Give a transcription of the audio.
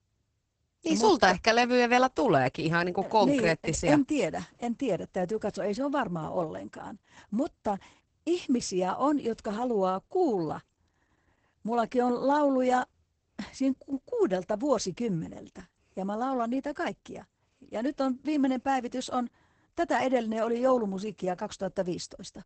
Niin no, sulta mutta, ehkä levyjä vielä tuleekin ihan niin konkreettisia. Niin, en, tiedä, en tiedä, täytyy katsoa. Ei se ole varmaa ollenkaan. Mutta ihmisiä on, jotka haluaa kuulla. Mullakin on lauluja siinä kuudelta vuosikymmeneltä ja mä laulan niitä kaikkia. Ja nyt on viimeinen päivitys on, tätä edellinen oli joulumusiikkia 2015.